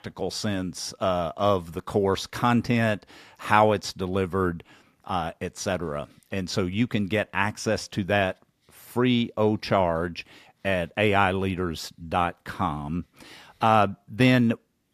sense uh, of the course content, how it's delivered, uh, et cetera. And so, you can get access to that free, o charge, at aileaders.com. Uh, then,